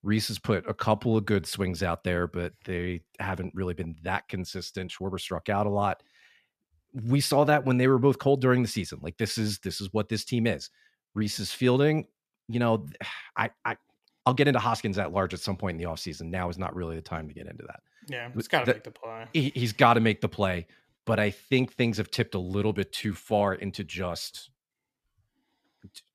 Reese has put a couple of good swings out there, but they haven't really been that consistent. Schwarber struck out a lot. We saw that when they were both cold during the season. Like this is this is what this team is. Reese's fielding, you know, I, I I'll i get into Hoskins at large at some point in the offseason. Now is not really the time to get into that. Yeah, he's gotta the, make the play. He has gotta make the play. But I think things have tipped a little bit too far into just